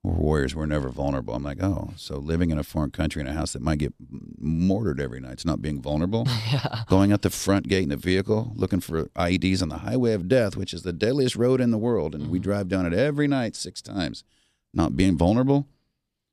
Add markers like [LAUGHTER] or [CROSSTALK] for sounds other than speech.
We're warriors. We're never vulnerable. I'm like, oh, so living in a foreign country in a house that might get mortared every night. It's not being vulnerable. [LAUGHS] yeah. Going out the front gate in a vehicle looking for IEDs on the Highway of Death, which is the deadliest road in the world, and mm-hmm. we drive down it every night six times. Not being vulnerable.